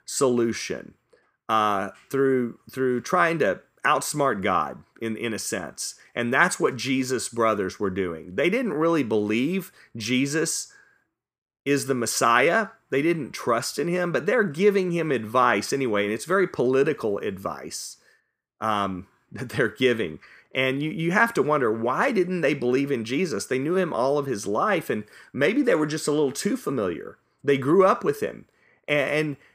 solution, uh, through, through trying to outsmart God in, in a sense. And that's what Jesus brothers were doing. They didn't really believe Jesus, is the Messiah. They didn't trust in him, but they're giving him advice anyway. And it's very political advice um, that they're giving. And you, you have to wonder why didn't they believe in Jesus? They knew him all of his life, and maybe they were just a little too familiar. They grew up with him. And